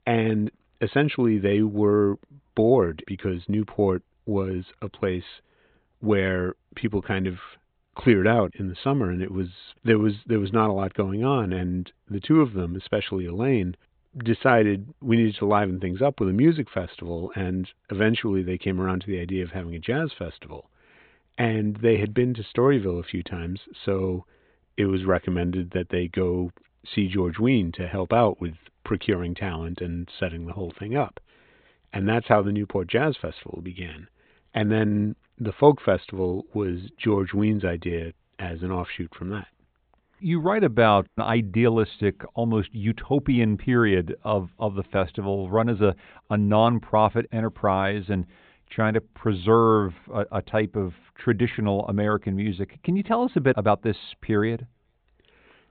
and. Essentially they were bored because Newport was a place where people kind of cleared out in the summer and it was there was there was not a lot going on and the two of them, especially Elaine, decided we needed to liven things up with a music festival and eventually they came around to the idea of having a jazz festival. And they had been to Storyville a few times, so it was recommended that they go see George Ween to help out with Procuring talent and setting the whole thing up, and that's how the Newport Jazz Festival began. And then the folk festival was George Wein's idea as an offshoot from that. You write about an idealistic, almost utopian period of, of the festival, run as a a nonprofit enterprise and trying to preserve a, a type of traditional American music. Can you tell us a bit about this period?